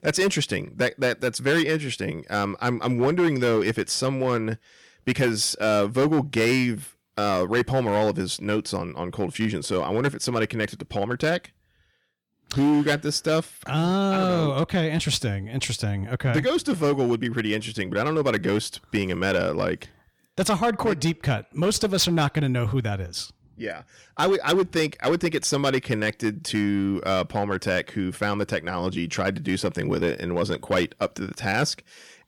that's interesting. That, that, that's very interesting. Um, I'm, I'm wondering though if it's someone because, uh, Vogel gave, uh, Ray Palmer all of his notes on, on Cold Fusion. So I wonder if it's somebody connected to Palmer Tech who got this stuff. Oh, okay. Interesting. Interesting. Okay. The ghost of Vogel would be pretty interesting, but I don't know about a ghost being a meta. Like, that's a hardcore it, deep cut. Most of us are not going to know who that is. Yeah, I would. I would think. I would think it's somebody connected to uh, Palmer Tech who found the technology, tried to do something with it, and wasn't quite up to the task,